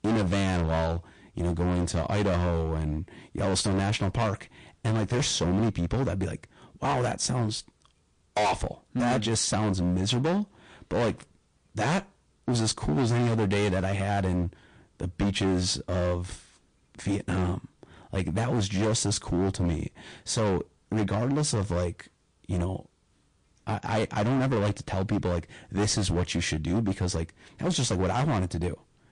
in a van while. You know, going to Idaho and Yellowstone National Park. And like, there's so many people that'd be like, wow, that sounds awful. Mm-hmm. That just sounds miserable. But like, that was as cool as any other day that I had in the beaches of Vietnam. Like, that was just as cool to me. So, regardless of like, you know, I, I don't ever like to tell people like, this is what you should do because like, that was just like what I wanted to do